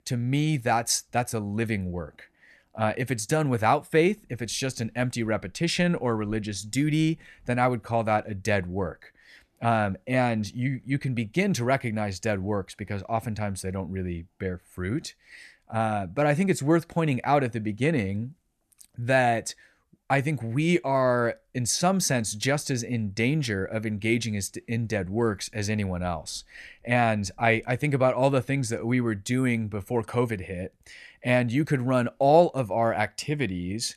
to me, that's that's a living work. Uh, if it's done without faith, if it's just an empty repetition or religious duty, then I would call that a dead work. Um, and you you can begin to recognize dead works because oftentimes they don't really bear fruit. Uh, but i think it's worth pointing out at the beginning that i think we are in some sense just as in danger of engaging in dead works as anyone else. and I, I think about all the things that we were doing before covid hit. and you could run all of our activities